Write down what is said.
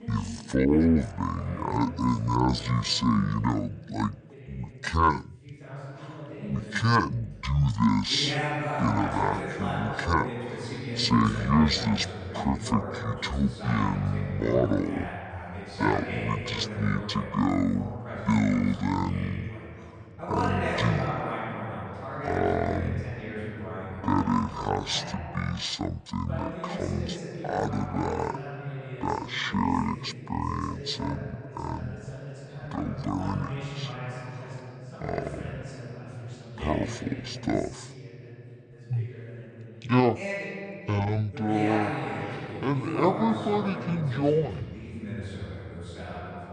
evolving and as you say you know like we can't we can't do this in a vacuum we can't say here's this perfect utopian model that we just need to go build and and do um, that it has to be something that comes out of that that shared experience and and the learnings um powerful stuff yeah and uh, and everybody can join